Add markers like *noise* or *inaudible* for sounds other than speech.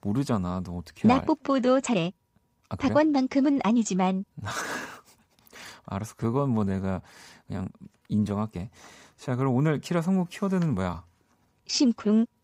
모르잖아. 너 어떻게 나? 알... 뽀뽀도 잘해. 아, 그래? 박원만큼은 아니지만. *laughs* 알았어. 그건 뭐 내가 그냥 인정할게. 자 그럼 오늘 키라 선곡 키워드는 뭐야? 심쿵